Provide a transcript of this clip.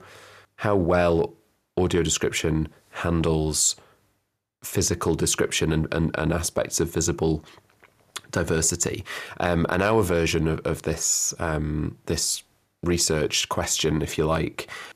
how well audio description handles physical description and, and, and aspects of visible diversity, um, and our version of, of this um, this research question, if you like.